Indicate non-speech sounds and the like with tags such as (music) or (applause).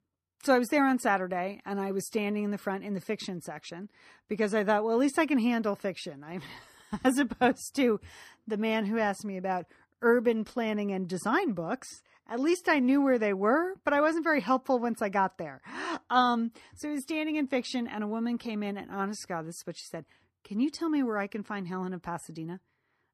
so i was there on saturday and i was standing in the front in the fiction section because i thought well at least i can handle fiction I, (laughs) as opposed to the man who asked me about urban planning and design books at least i knew where they were but i wasn't very helpful once i got there um, so I was standing in fiction and a woman came in and honest god this is what she said can you tell me where i can find helen of pasadena